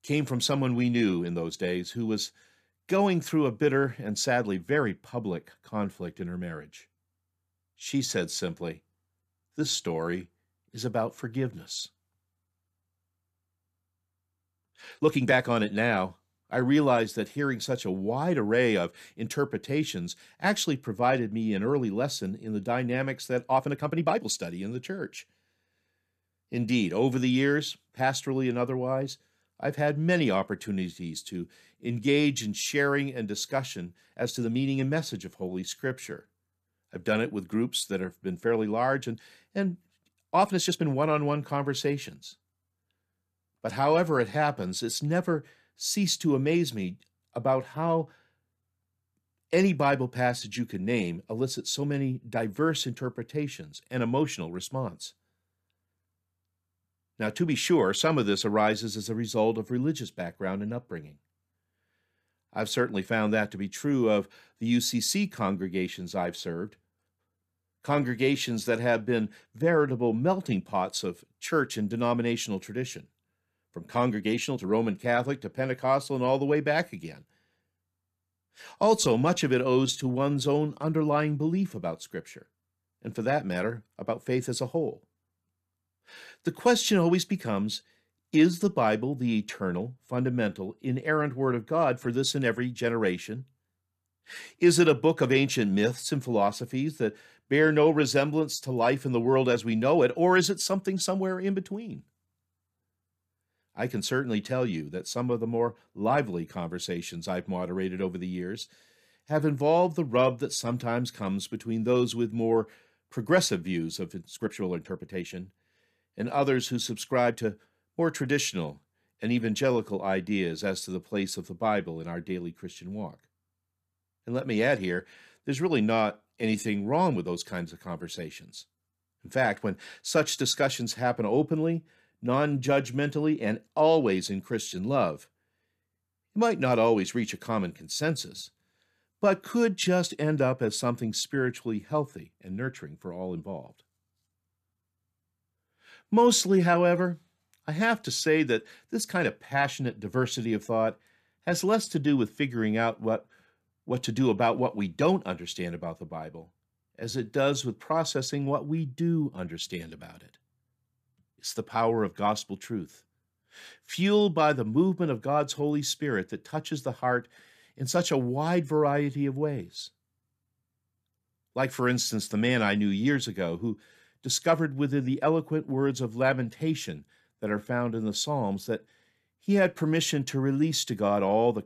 came from someone we knew in those days who was going through a bitter and sadly very public conflict in her marriage. She said simply, This story is about forgiveness. Looking back on it now, I realized that hearing such a wide array of interpretations actually provided me an early lesson in the dynamics that often accompany Bible study in the church. Indeed, over the years, pastorally and otherwise, I've had many opportunities to engage in sharing and discussion as to the meaning and message of Holy Scripture. I've done it with groups that have been fairly large, and, and often it's just been one on one conversations. But however it happens, it's never Cease to amaze me about how any Bible passage you can name elicits so many diverse interpretations and emotional response. Now, to be sure, some of this arises as a result of religious background and upbringing. I've certainly found that to be true of the UCC congregations I've served, congregations that have been veritable melting pots of church and denominational tradition. From Congregational to Roman Catholic to Pentecostal and all the way back again. Also, much of it owes to one's own underlying belief about Scripture, and for that matter, about faith as a whole. The question always becomes is the Bible the eternal, fundamental, inerrant Word of God for this and every generation? Is it a book of ancient myths and philosophies that bear no resemblance to life in the world as we know it, or is it something somewhere in between? I can certainly tell you that some of the more lively conversations I've moderated over the years have involved the rub that sometimes comes between those with more progressive views of scriptural interpretation and others who subscribe to more traditional and evangelical ideas as to the place of the Bible in our daily Christian walk. And let me add here, there's really not anything wrong with those kinds of conversations. In fact, when such discussions happen openly, Non judgmentally and always in Christian love, it might not always reach a common consensus, but could just end up as something spiritually healthy and nurturing for all involved. Mostly, however, I have to say that this kind of passionate diversity of thought has less to do with figuring out what, what to do about what we don't understand about the Bible as it does with processing what we do understand about it. It's the power of gospel truth, fueled by the movement of God's Holy Spirit that touches the heart in such a wide variety of ways. Like, for instance, the man I knew years ago who discovered within the eloquent words of lamentation that are found in the Psalms that he had permission to release to God all the